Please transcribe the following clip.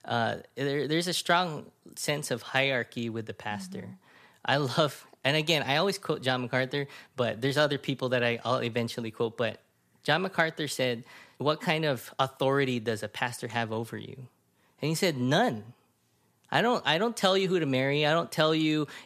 there, there's a strong sense of hierarchy with the pastor. Mm-hmm. I love and again I always quote John MacArthur, but there's other people that I'll eventually quote, but. John MacArthur said, What kind of authority does a pastor have over you? And he said, None. I don't, I don't tell you who to marry. I don't tell you